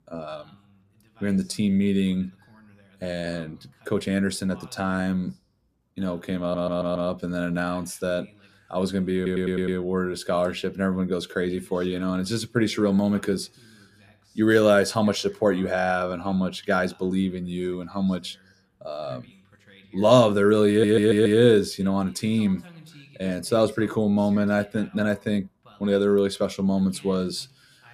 um, we we're in the team meeting and coach anderson at the time you know came up and then announced that i was going to be awarded a scholarship and everyone goes crazy for you you know and it's just a pretty surreal moment because you realize how much support you have and how much guys believe in you and how much uh, Love there really is, you know, on a team, and so that was a pretty cool moment. I think, and then I think one of the other really special moments was